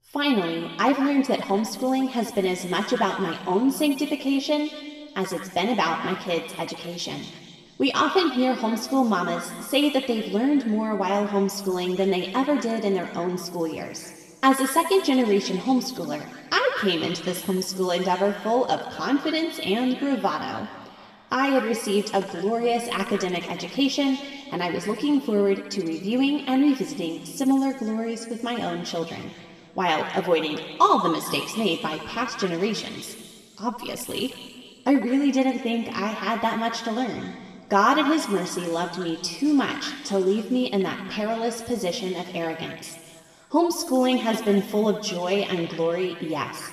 Finally, I've learned that homeschooling has been as much about my own sanctification as it's been about my kids' education. We often hear homeschool mamas say that they've learned more while homeschooling than they ever did in their own school years. As a second generation homeschooler, I came into this homeschool endeavor full of confidence and bravado. I had received a glorious academic education, and I was looking forward to reviewing and revisiting similar glories with my own children, while avoiding all the mistakes made by past generations. Obviously. I really didn't think I had that much to learn. God in His mercy loved me too much to leave me in that perilous position of arrogance. Homeschooling has been full of joy and glory, yes,